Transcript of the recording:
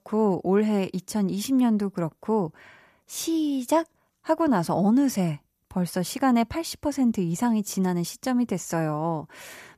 올해 2020년도 그렇고, 시작하고 나서 어느새 벌써 시간의 80% 이상이 지나는 시점이 됐어요.